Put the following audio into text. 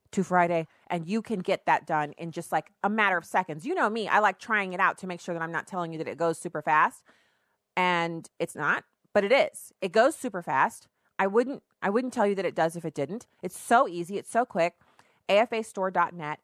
to Friday, and you can get that done in just like a matter of seconds. You know me, I like trying it out to make sure that I'm not telling you that it goes super fast and it's not, but it is. It goes super fast. I wouldn't I wouldn't tell you that it does if it didn't. It's so easy, it's so quick afastore.net